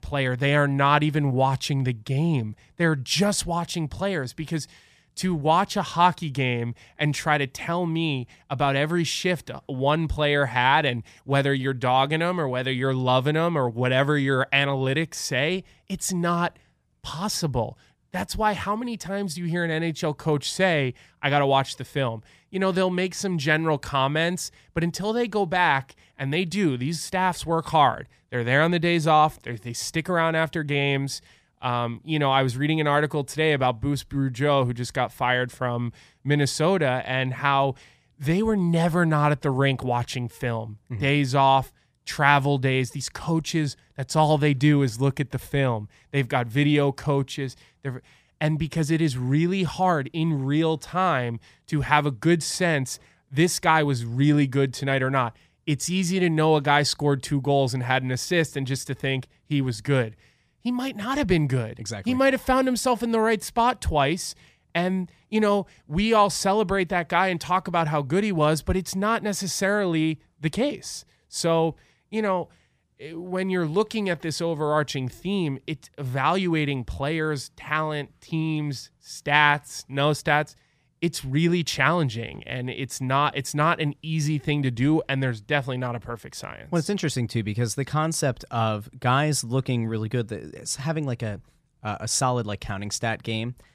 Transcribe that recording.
player. They are not even watching the game, they're just watching players because. To watch a hockey game and try to tell me about every shift one player had and whether you're dogging them or whether you're loving them or whatever your analytics say, it's not possible. That's why, how many times do you hear an NHL coach say, I gotta watch the film? You know, they'll make some general comments, but until they go back and they do, these staffs work hard. They're there on the days off, they stick around after games. Um, you know, I was reading an article today about Boos Brujo, who just got fired from Minnesota, and how they were never not at the rink watching film. Mm-hmm. Days off, travel days, these coaches, that's all they do is look at the film. They've got video coaches. They're... And because it is really hard in real time to have a good sense, this guy was really good tonight or not. It's easy to know a guy scored two goals and had an assist and just to think he was good. He might not have been good. Exactly. He might have found himself in the right spot twice. And you know, we all celebrate that guy and talk about how good he was, but it's not necessarily the case. So, you know, when you're looking at this overarching theme, it's evaluating players, talent, teams, stats, no stats. It's really challenging, and it's not—it's not an easy thing to do. And there's definitely not a perfect science. Well, it's interesting too because the concept of guys looking really good, it's having like a a solid like counting stat game,